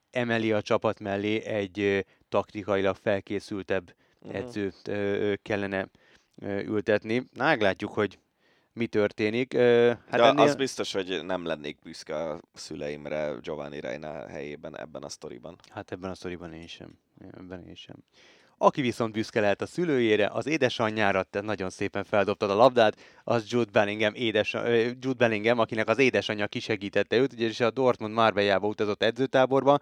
emeli a csapat mellé egy taktikailag felkészültebb edzőt uh-huh. kellene ültetni. Na, hogy látjuk, hogy mi történik. Hát De Elvennél? az biztos, hogy nem lennék büszke a szüleimre Giovanni Reina helyében ebben a sztoriban. Hát ebben a sztoriban én sem. Ebben én sem. Aki viszont büszke lehet a szülőjére, az édesanyjára, tehát nagyon szépen feldobtad a labdát, az Jude Bellingham, édes, Jude Bellingham akinek az édesanyja kisegítette őt, ugye is a Dortmund marvel utazott edzőtáborban,